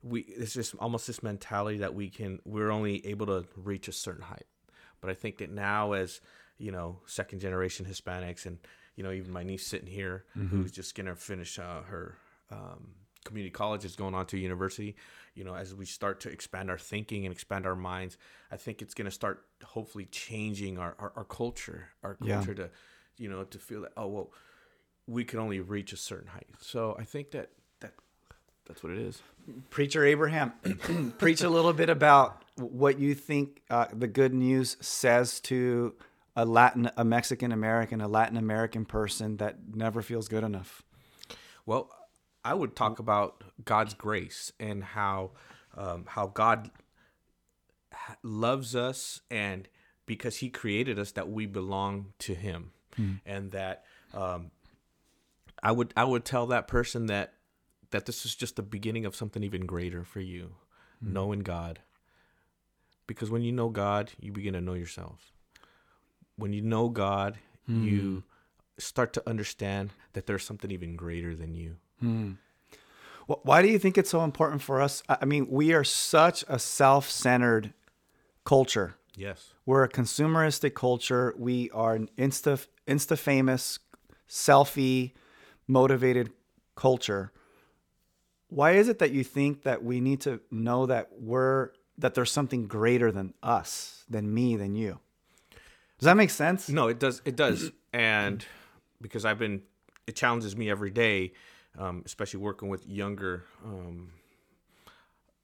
we it's just almost this mentality that we can we're only able to reach a certain height. But I think that now as you know, second generation Hispanics, and you know, even my niece sitting here mm-hmm. who's just gonna finish uh, her um, community college is going on to university. You know, as we start to expand our thinking and expand our minds, I think it's gonna start hopefully changing our, our, our culture, our culture yeah. to, you know, to feel that, oh, well, we can only reach a certain height. So I think that, that that's what it is. Preacher Abraham, preach a little bit about what you think uh, the good news says to. A Latin a Mexican American a Latin American person that never feels good enough well I would talk about God's grace and how um, how God loves us and because he created us that we belong to him mm-hmm. and that um, I would I would tell that person that that this is just the beginning of something even greater for you mm-hmm. knowing God because when you know God you begin to know yourself when you know god mm. you start to understand that there's something even greater than you mm. well, why do you think it's so important for us i mean we are such a self-centered culture yes we're a consumeristic culture we are an Insta, insta-famous selfie motivated culture why is it that you think that we need to know that we're that there's something greater than us than me than you does that make sense? No, it does. It does, and because I've been, it challenges me every day, um, especially working with younger um,